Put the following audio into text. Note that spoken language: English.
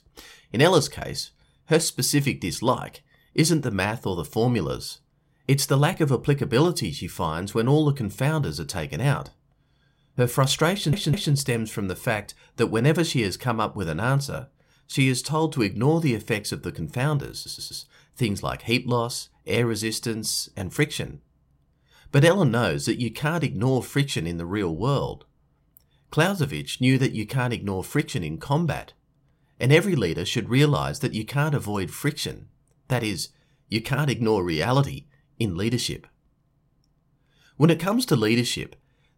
In Ella's case, her specific dislike isn't the math or the formulas. It's the lack of applicability she finds when all the confounders are taken out. Her frustration stems from the fact that whenever she has come up with an answer, she is told to ignore the effects of the confounders, things like heat loss, air resistance, and friction. But Ellen knows that you can't ignore friction in the real world. Klausowicz knew that you can't ignore friction in combat. And every leader should realize that you can't avoid friction, that is, you can't ignore reality in leadership. When it comes to leadership,